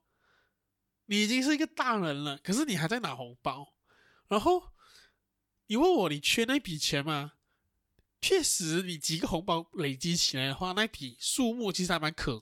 你已经是一个大人了，可是你还在拿红包，然后你问我你缺那笔钱吗？确实，你几个红包累积起来的话，那笔数目其实还蛮可